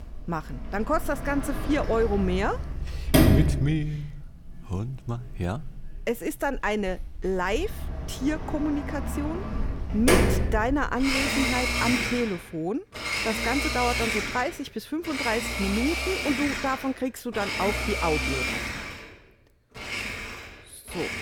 Machen. Dann kostet das Ganze 4 Euro mehr. Mit mir und mal, ja. Es ist dann eine Live-Tier-Kommunikation mit deiner Anwesenheit am Telefon. Das Ganze dauert dann so 30 bis 35 Minuten und du davon kriegst du dann auch die Audiodatei. So.